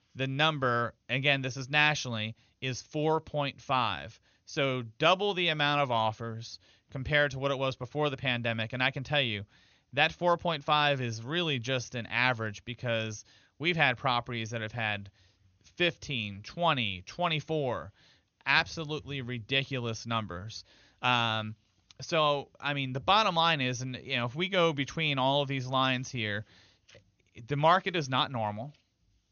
the number, again, this is nationally, is 4.5. So double the amount of offers compared to what it was before the pandemic. And I can tell you that 4.5 is really just an average because we've had properties that have had 15, 20, 24, absolutely ridiculous numbers. so, I mean, the bottom line is, and you know, if we go between all of these lines here, the market is not normal.